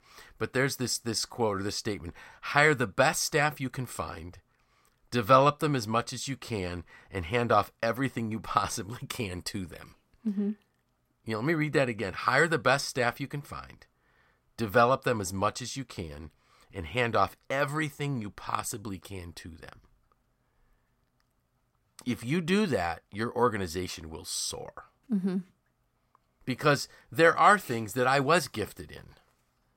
but there's this this quote or this statement: "Hire the best staff you can find, develop them as much as you can, and hand off everything you possibly can to them." Mm-hmm. You know, let me read that again: "Hire the best staff you can find." develop them as much as you can and hand off everything you possibly can to them if you do that your organization will soar mm-hmm. because there are things that I was gifted in